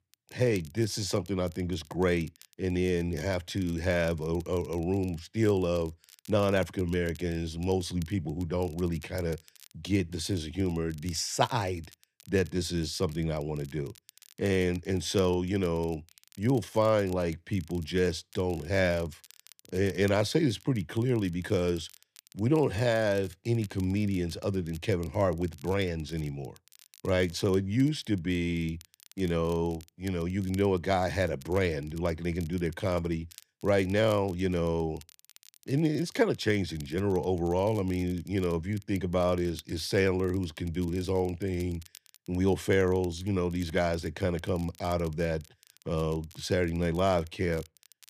hey this is something i think is great and then have to have a, a, a room still of Non African Americans, mostly people who don't really kind of get the sense of humor, decide that this is something I want to do, and and so you know you'll find like people just don't have, and I say this pretty clearly because we don't have any comedians other than Kevin Hart with brands anymore, right? So it used to be you know you know you can know a guy had a brand like they can do their comedy. Right now, you know. And It's kind of changed in general. Overall, I mean, you know, if you think about is is Sandler, who can do his own thing, and Will Ferrell's, you know, these guys that kind of come out of that uh, Saturday Night Live camp.